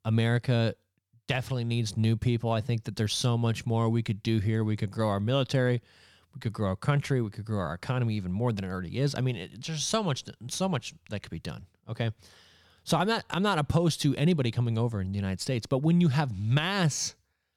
America definitely needs new people. I think that there's so much more we could do here. We could grow our military, we could grow our country, we could grow our economy even more than it already is. I mean, it, there's so much, so much that could be done. Okay, so I'm not, I'm not opposed to anybody coming over in the United States, but when you have mass